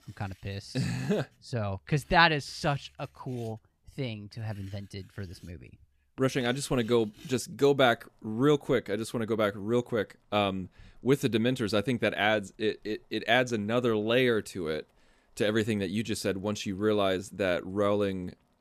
i'm kind of pissed so because that is such a cool thing to have invented for this movie rushing i just want to go just go back real quick i just want to go back real quick um, with the dementors i think that adds it, it, it adds another layer to it to everything that you just said once you realize that rowling